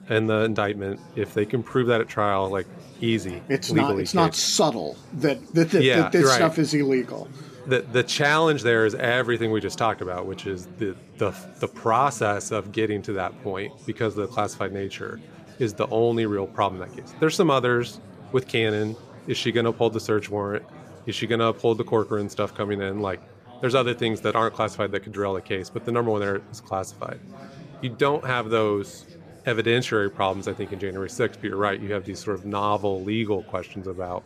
in the indictment, if they can prove that at trial, like easy. It's not it's case. not subtle that that, that, yeah, that this right. stuff is illegal. The, the challenge there is everything we just talked about, which is the, the the process of getting to that point because of the classified nature is the only real problem in that case. There's some others with canon. Is she gonna uphold the search warrant? Is she gonna uphold the corcoran stuff coming in? Like there's other things that aren't classified that could drill the case, but the number one there is classified. You don't have those evidentiary problems, I think, in January 6th, but you're right. You have these sort of novel legal questions about